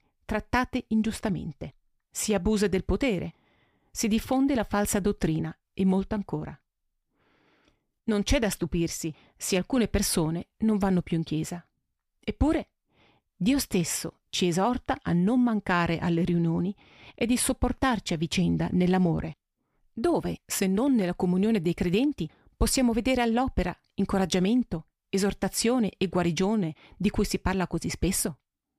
trattate ingiustamente si abusa del potere, si diffonde la falsa dottrina e molto ancora. Non c'è da stupirsi se alcune persone non vanno più in chiesa. Eppure, Dio stesso ci esorta a non mancare alle riunioni e di sopportarci a vicenda nell'amore. Dove, se non nella comunione dei credenti, possiamo vedere all'opera incoraggiamento, esortazione e guarigione di cui si parla così spesso?